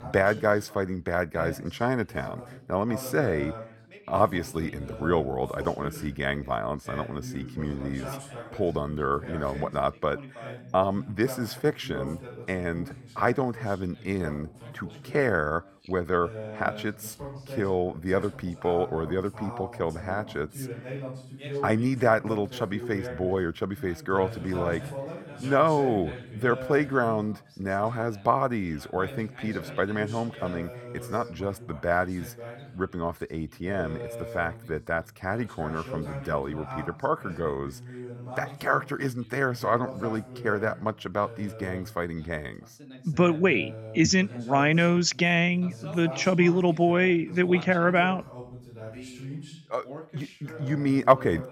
bad guys fighting bad guys in Chinatown. Now let me say. Obviously, in the real world, I don't want to see gang violence. I don't want to see communities pulled under, you know, and whatnot. But um this is fiction, and I don't have an in to care whether hatchets kill the other people or the other people kill the hatchets. I need that little chubby-faced boy or chubby-faced girl to be like, no, their playground now has bodies. Or I think, Pete, of Spider-Man Homecoming, it's not just the baddies... Ripping off the ATM—it's the fact that that's Caddy Corner from the deli where Peter Parker goes. That character isn't there, so I don't really care that much about these gangs fighting gangs. But wait, isn't Rhino's gang the chubby little boy that we care about? You, you mean okay